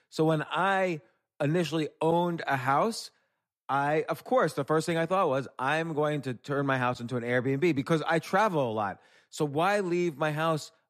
so when i initially owned a house I, of course, the first thing I thought was, I'm going to turn my house into an Airbnb because I travel a lot. So why leave my house